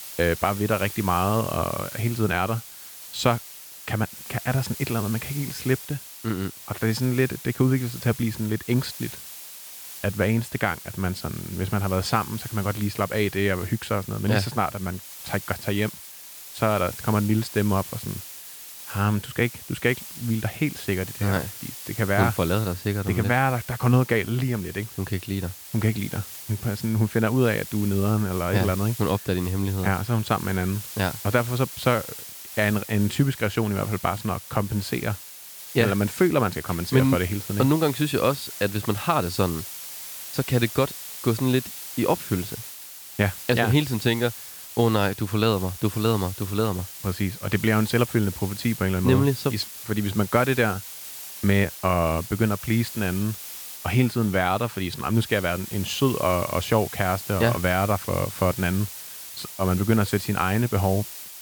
øh, bare ved der rigtig meget, og hele tiden er der, så kan man, kan, er der sådan et eller andet, man kan ikke helt slippe det. Mm-hmm. Og det, er sådan lidt, det kan udvikle sig til at blive sådan lidt ængstligt, at hver eneste gang, at man sådan, hvis man har været sammen, så kan man godt lige slappe af det og hygge sig og sådan noget. Men lige ja. så snart, at man tager, tager hjem, så der, så kommer en lille stemme op og sådan, ah, men du, skal ikke, du skal ikke hvile dig helt sikkert i det her. Nej. Fordi det kan være, Hun dig sikkert det kan det. være at der, der går noget galt lige om lidt. Ikke? Hun kan ikke lide dig. Hun kan ikke lide dig. Hun, sådan, hun finder ud af, at du er nederen eller et eller andet. Hun opdager dine hemmelighed. Ja, og så er hun sammen med en anden. Ja. Og derfor så, så Ja, en, en typisk reaktion i hvert fald bare sådan at kompensere. Ja. Eller man føler, man skal kompensere Men, for det hele tiden. Ikke? Og nogle gange synes jeg også, at hvis man har det sådan, så kan det godt gå sådan lidt i opfyldelse. Ja. Altså ja. man hele tiden tænker, åh oh, nej, du forlader mig, du forlader mig, du forlader mig. Præcis, og det bliver jo en selvopfyldende profeti på en eller anden Jamen, måde. Nemlig, så... Fordi hvis man gør det der med at begynde at please den anden, og hele tiden være der, fordi sådan, nu skal jeg være en sød og, og sjov kæreste ja. og være der for, for den anden, og man begynder at sætte sin egne behov,